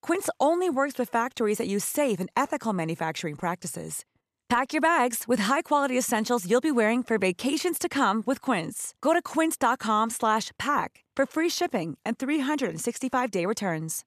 Quince only works with factories that use safe and ethical manufacturing practices. Pack your bags with high-quality essentials you'll be wearing for vacations to come with Quince. Go to quince.com/pack for free shipping and 365-day returns.